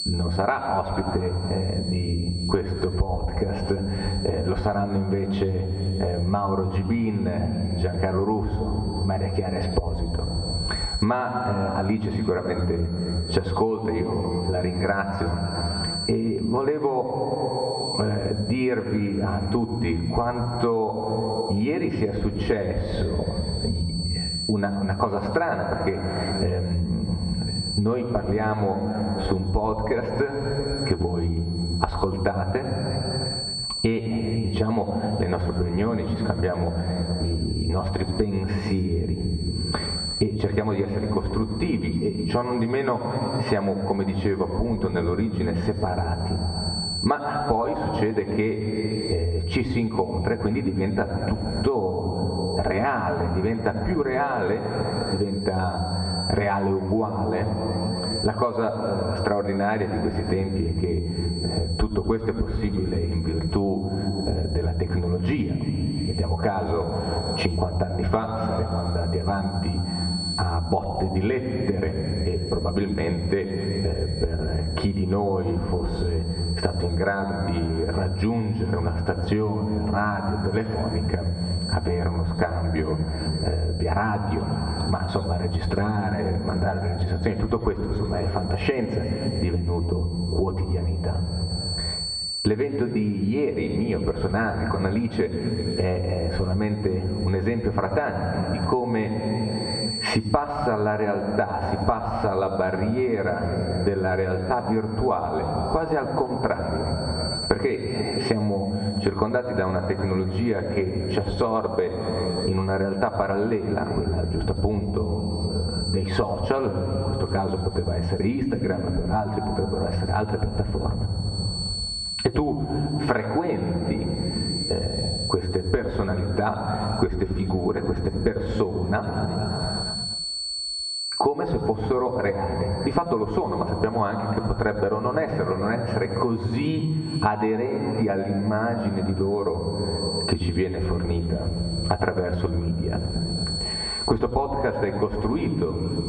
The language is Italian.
non sarà ospite eh, di questo podcast, eh, lo saranno invece eh, Mauro Gibin, Giancarlo Russo, Maria Chiara Esposito. Ma eh, Alice sicuramente ci ascolta, io la ringrazio. E volevo eh, dirvi a tutti quanto ieri sia successo una, una cosa strana, perché ehm, noi parliamo su un podcast che voi ascoltate e eh, diciamo le nostre opinioni, ci scambiamo i, i nostri pensieri. E cerchiamo di essere costruttivi e ciò non di meno siamo, come dicevo appunto, nell'origine separati. Ma poi succede che eh, ci si incontra e quindi diventa tutto reale, diventa più reale, diventa reale uguale. La cosa eh, straordinaria di questi tempi è che eh, tutto questo è possibile in virtù eh, della tecnologia. Mettiamo caso, 50 anni fa saremmo andati avanti a botte di lettere e probabilmente eh, per chi di noi fosse stato in grado di raggiungere una stazione radio telefonica avere uno scambio eh, via radio, ma insomma registrare, mandare le registrazioni, tutto questo insomma è fantascienza divenuto quotidianità. L'evento di ieri mio personale con Alice è, è solamente un esempio fra tanti di come si passa alla realtà, si passa alla barriera della realtà virtuale, quasi al contrario, perché siamo circondati da una tecnologia che ci assorbe in una realtà parallela, quella giusto appunto eh, dei social, in questo caso poteva essere Instagram, per altri potrebbero essere altre piattaforme. E tu frequenti eh, queste personalità, queste figure, queste persone, come se fossero reali. Di fatto lo sono, ma sappiamo anche che potrebbero non esserlo, non essere così aderenti all'immagine di loro che ci viene fornita attraverso il media. Questo podcast è costruito